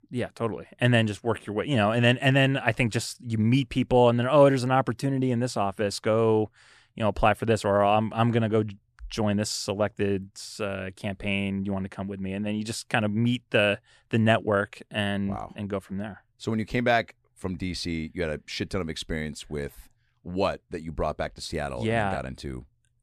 Yeah, totally. And then just work your way, you know, and then, and then I think just you meet people and then, oh, there's an opportunity in this office. Go, you know, apply for this or I'm I'm going to go join this selected uh, campaign. You want to come with me? And then you just kind of meet the, the network and, wow. and go from there. So when you came back from DC, you had a shit ton of experience with what that you brought back to Seattle yeah. and got into.